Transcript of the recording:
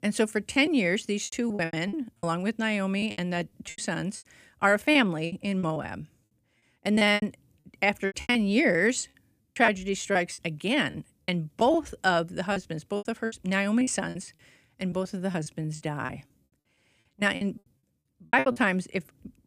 And so for 10 years, these two women, along with Naomi and the two sons, are a family in Moab. And then after 10 years, tragedy strikes again, and both of the husbands both of her Naomi's sons and both of the husbands die. Now, in Bible times, if